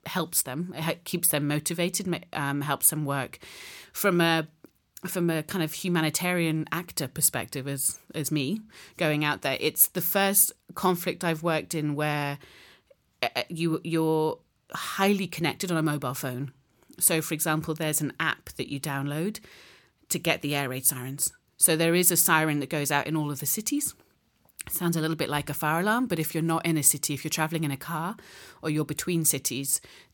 helps them it keeps them motivated um, helps them work from a from a kind of humanitarian actor perspective as, as me going out there it's the first conflict i've worked in where you you're highly connected on a mobile phone so for example there's an app that you download to get the air raid sirens so there is a siren that goes out in all of the cities Sounds a little bit like a fire alarm, but if you're not in a city, if you're traveling in a car or you're between cities,